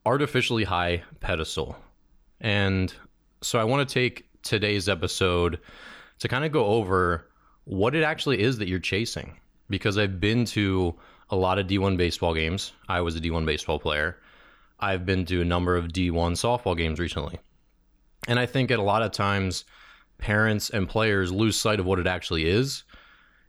artificially high pedestal. And so, I want to take today's episode to kind of go over what it actually is that you're chasing because i've been to a lot of d1 baseball games i was a d1 baseball player i've been to a number of d1 softball games recently and i think at a lot of times parents and players lose sight of what it actually is